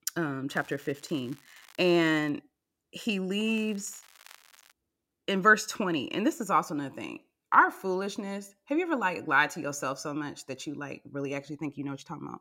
chapter 15. And he leaves in verse 20. And this is also another thing. Our foolishness, have you ever like lied to yourself so much that you like really actually think you know what you're talking